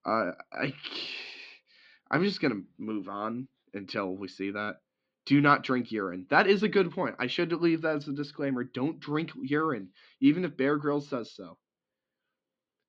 I I'm just gonna move on until we see that. Do not drink urine. That is a good point. I should leave that as a disclaimer. Don't drink urine, even if Bear Grylls says so.